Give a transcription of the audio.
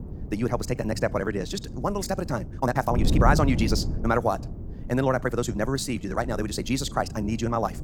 that you would help us take that next step, whatever it is. Just one little step at a time on that path, following you. Just keep our eyes on you, Jesus, no matter what. And then, Lord, I pray for those who've never received you, that right now they would just say, Jesus Christ, I need you in my life.